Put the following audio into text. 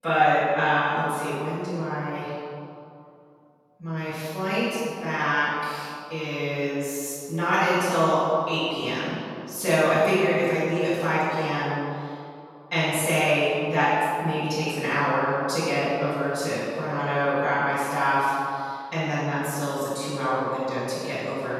but um, let's see when do i my flight back is not until 8 p.m. So I figured if I leave at 5 p.m. and say that maybe takes an hour to get over to Coronado, grab my stuff, and then that still is a two hour window to get over